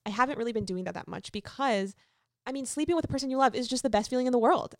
I haven't really been doing that that much because i mean sleeping with a person you love is just the best feeling in the world